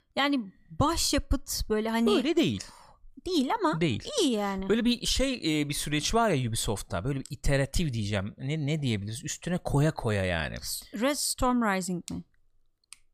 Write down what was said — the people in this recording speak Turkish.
Yani baş yapıt böyle hani. Öyle değil. Değil ama. Değil. İyi yani. Böyle bir şey, bir süreç var ya Ubisoft'ta. Böyle bir iteratif diyeceğim. Ne ne diyebiliriz? Üstüne koya koya yani. Res Storm Rising mi?